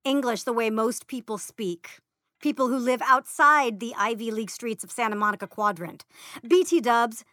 English the way most people speak. People who live outside the Ivy League streets of Santa Monica quadrant. BT Dubs,